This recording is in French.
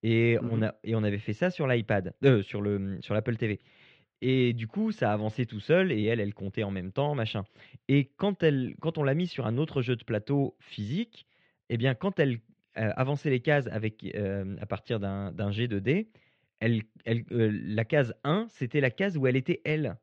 et mmh. on a et on avait fait ça sur l'iPad euh, sur le sur l'Apple TV et du coup ça avançait tout seul et elle elle comptait en même temps machin et quand elle quand on l'a mis sur un autre jeu de plateau physique et eh bien quand elle avançait les cases avec euh, à partir d'un jet de dés elle, elle euh, la case 1 c'était la case où elle était elle.